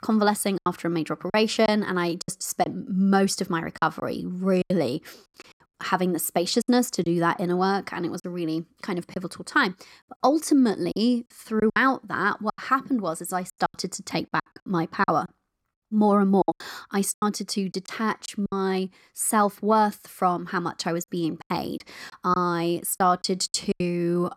convalescing after a major operation and i just spent most of my recovery really having the spaciousness to do that inner work and it was a really kind of pivotal time but ultimately throughout that what happened was as i started to take back my power More and more, I started to detach my self worth from how much I was being paid. I started to